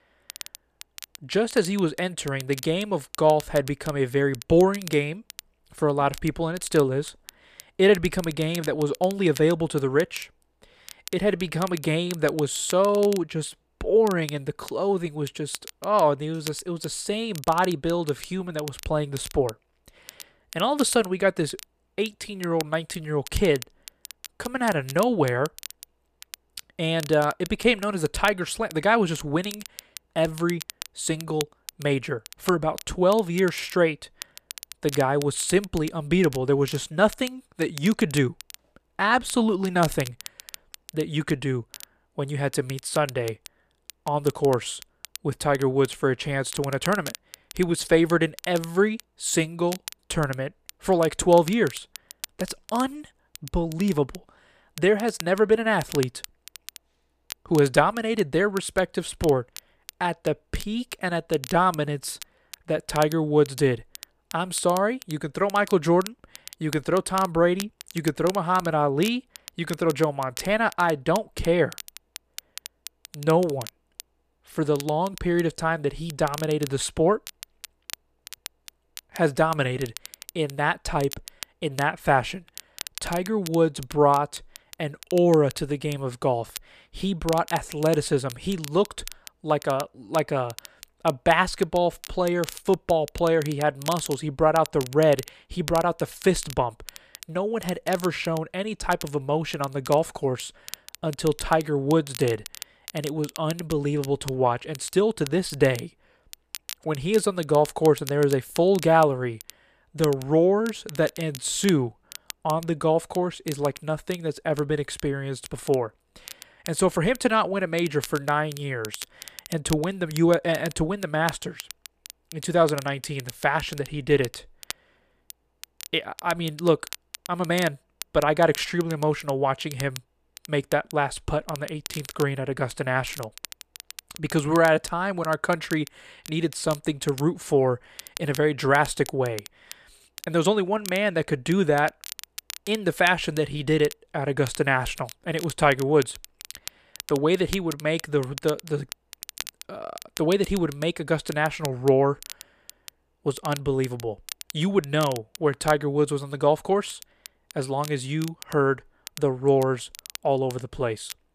just as he was entering, the game of golf had become a very boring game for a lot of people, and it still is. it had become a game that was only available to the rich. it had become a game that was so just boring, and the clothing was just, oh, it was, this, it was the same body build of human that was playing the sport. and all of a sudden, we got this 18-year-old, 19-year-old kid coming out of nowhere, and uh, it became known as a tiger slant. the guy was just winning every, Single major for about 12 years straight, the guy was simply unbeatable. There was just nothing that you could do, absolutely nothing that you could do when you had to meet Sunday on the course with Tiger Woods for a chance to win a tournament. He was favored in every single tournament for like 12 years. That's unbelievable. There has never been an athlete who has dominated their respective sport at the peak and at the dominance that Tiger Woods did. I'm sorry, you can throw Michael Jordan, you can throw Tom Brady, you can throw Muhammad Ali, you can throw Joe Montana, I don't care. No one for the long period of time that he dominated the sport has dominated in that type in that fashion. Tiger Woods brought an aura to the game of golf. He brought athleticism. He looked like a like a, a basketball player football player he had muscles he brought out the red he brought out the fist bump no one had ever shown any type of emotion on the golf course until tiger woods did and it was unbelievable to watch and still to this day when he is on the golf course and there is a full gallery the roars that ensue on the golf course is like nothing that's ever been experienced before and so for him to not win a major for 9 years and to win the U a- and to win the Masters in 2019 the fashion that he did it, it I mean look I'm a man but I got extremely emotional watching him make that last putt on the 18th green at Augusta National because we were at a time when our country needed something to root for in a very drastic way and there was only one man that could do that in the fashion that he did it at Augusta National and it was Tiger Woods the way that he would make the the the, uh, the way that he would make Augusta National roar was unbelievable. You would know where Tiger Woods was on the golf course as long as you heard the roars all over the place.